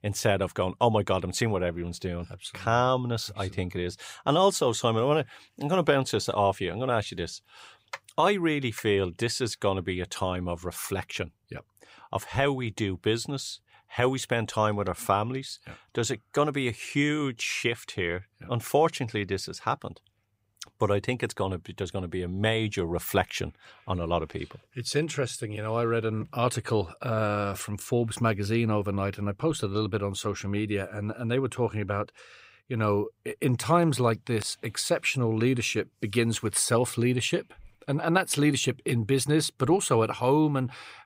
instead of going oh my god i'm seeing what everyone's doing Absolutely. calmness Absolutely. i think it is and also simon I wanna, i'm going to bounce this off you i'm going to ask you this i really feel this is going to be a time of reflection yeah of how we do business how we spend time with our families yep. there's going to be a huge shift here yep. unfortunately this has happened but I think it's gonna there's going to be a major reflection on a lot of people. It's interesting, you know. I read an article uh, from Forbes magazine overnight, and I posted a little bit on social media. And, and they were talking about, you know, in times like this, exceptional leadership begins with self leadership, and and that's leadership in business, but also at home and